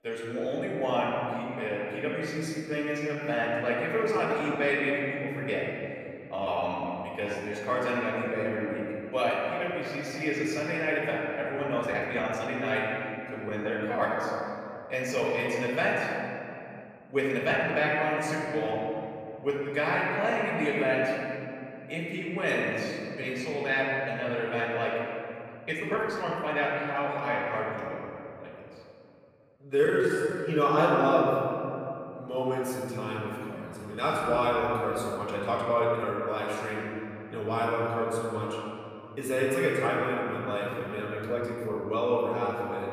there's only one P- uh, PWCC thing is an event. Like, if it was on eBay, maybe people forget um, because there's cards ending on eBay every week. But PWCC is a Sunday night event. Everyone knows they have to be on Sunday night to win their cards. And so it's an event with an event in the background of the Super Bowl, with the guy playing in the event, if he wins, being sold at another event. Like, it's the perfect storm to find out how high a card can go like this there's you know i love moments in time with cards i mean that's why i love cards so much i talked about it in our live stream you know why i love cards so much is that it's like a timeline of my life i mean i've been collecting for well over half of it